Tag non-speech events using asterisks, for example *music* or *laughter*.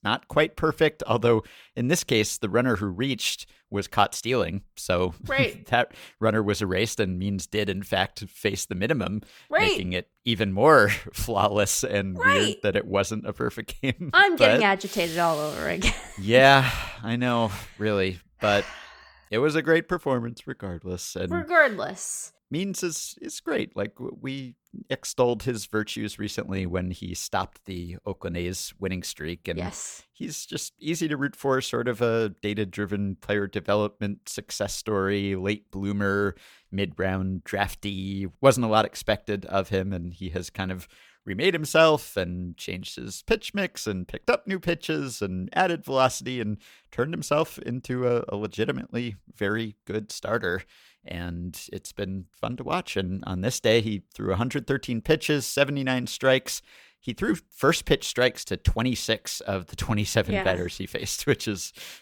not quite perfect, although in this case, the runner who reached was caught stealing, so right. *laughs* that runner was erased, and Means did in fact face the minimum, right. making it even more flawless and right. weird that it wasn't a perfect game. I'm but getting agitated all over again. Yeah, I know, really, but it was a great performance, regardless. And regardless, Means is is great. Like we extolled his virtues recently when he stopped the oakland a's winning streak and yes. he's just easy to root for sort of a data-driven player development success story late bloomer mid-round drafty wasn't a lot expected of him and he has kind of remade himself and changed his pitch mix and picked up new pitches and added velocity and turned himself into a, a legitimately very good starter and it's been fun to watch. And on this day, he threw 113 pitches, 79 strikes. He threw first pitch strikes to 26 of the 27 yes. batters he faced, which is